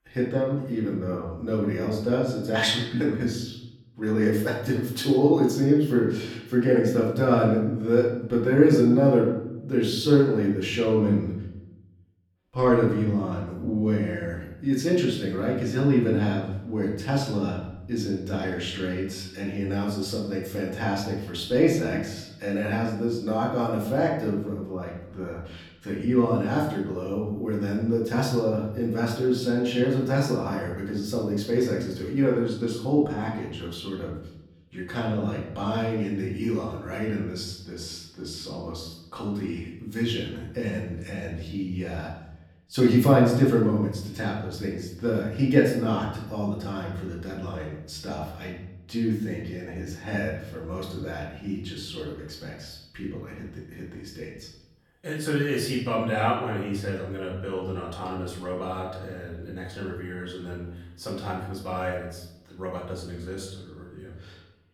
hit them even though nobody else does it's actually been this really effective tool it seems for for getting stuff done the, but there is another there's certainly the showman part of elon where it's interesting right because he'll even have where tesla is in dire straits and he announces something fantastic for SpaceX and it has this knock-on effect of of like the the Elon afterglow where then the Tesla investors send shares of Tesla higher because of something SpaceX is doing. You know there's this whole package of sort of you're kind of like buying into Elon, right? And this this this almost culty vision and and he uh so he finds different moments to tap those things. The he gets knocked all the time for the deadline stuff. I do think in his head, for most of that, he just sort of expects people to hit the, hit these dates. And so, is he bummed out when he says, "I'm going to build an autonomous robot, and the next number of years, and then some time comes by, and it's the robot doesn't exist"? Or you know.